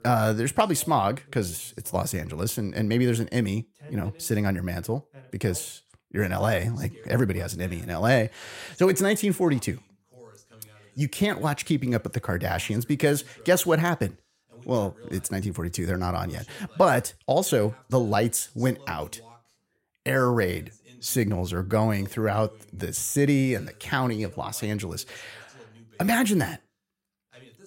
there's probably smog because it's Los Angeles, and, and maybe there's an Emmy, you know, sitting on your mantle because... You're in LA, like everybody has an Emmy in LA. So it's 1942. You can't watch Keeping Up with the Kardashians because guess what happened? Well, it's 1942. They're not on yet. But also, the lights went out. Air raid signals are going throughout the city and the county of Los Angeles. Imagine that